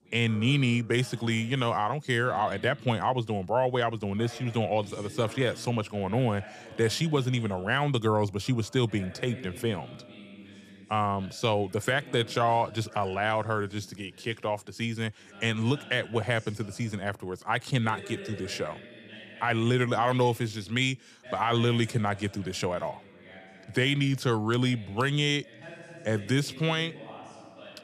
And Nini, basically, you know, I don't care I, at that point I was doing Broadway, I was doing this, she was doing all this other stuff she had so much going on that she wasn't even around the girls, but she was still being taped and filmed um so the fact that y'all just allowed her to just to get kicked off the season and look at what happened to the season afterwards, I cannot get through this show. I literally I don't know if it's just me, but I literally cannot get through this show at all. They need to really bring it at this point.